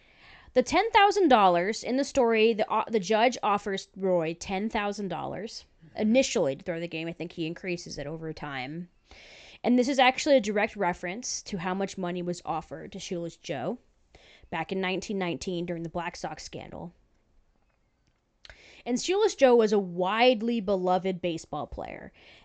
The $10,000 in the story, the, the judge offers Roy $10,000 initially to throw the game. I think he increases it over time. And this is actually a direct reference to how much money was offered to Shoeless Joe back in 1919 during the Black Sox scandal. And Shoeless Joe was a widely beloved baseball player.